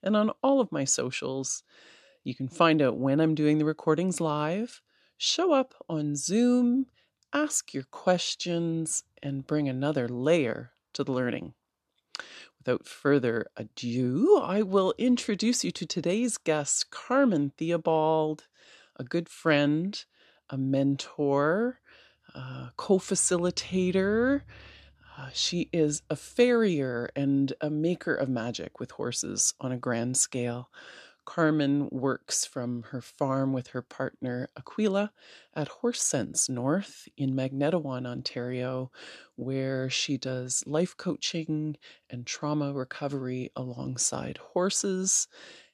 and on all of my socials. You can find out when I'm doing the recordings live, show up on Zoom, ask your questions, and bring another layer to the learning. Without further ado, I will introduce you to today's guest, Carmen Theobald, a good friend, a mentor, Co facilitator. Uh, She is a farrier and a maker of magic with horses on a grand scale. Carmen works from her farm with her partner Aquila at Horse Sense North in Magnetowan, Ontario, where she does life coaching and trauma recovery alongside horses